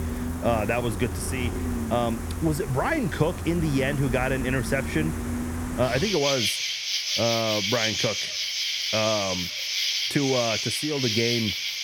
Uh, that was good to see. Um, was it Brian Cook in the end who got an interception? Uh, I think it was uh, Brian Cook um, to, uh, to seal the game.